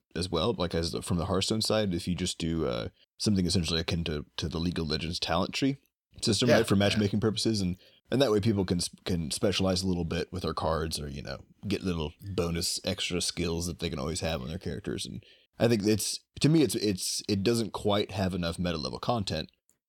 as well, like as the, from the Hearthstone side, if you just do uh, something essentially akin to, to the League of Legends talent tree system, yeah. right, for matchmaking yeah. purposes, and, and that way people can can specialize a little bit with their cards, or you know get little bonus extra skills that they can always have on their characters. And I think it's to me it's it's it doesn't quite have enough meta level content.